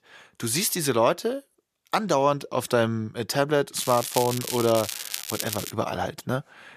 Du siehst diese Leute andauernd auf deinem Tablet, Smartphone oder whatever, überall halt, ne,